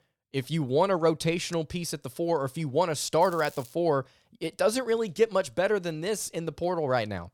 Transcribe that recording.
If you want a rotational piece at the four, or if you want a starter at the four, it doesn't really get much better than this in the portal right now.